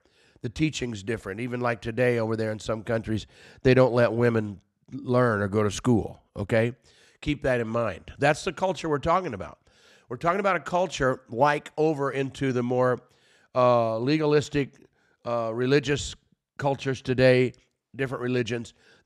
The teaching's different. Even like today over there in some countries, they don't let women learn or go to school, okay? Keep that in mind. That's the culture we're talking about. We're talking about a culture like over into the more uh, legalistic uh, religious cultures today, different religions.